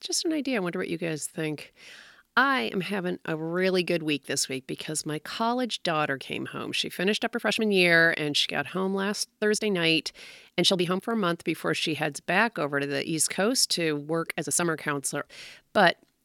just an idea. I wonder what you guys think. I am having a really good week this week because my college daughter came home. She finished up her freshman year and she got home last Thursday night. And she'll be home for a month before she heads back over to the East Coast to work as a summer counselor. But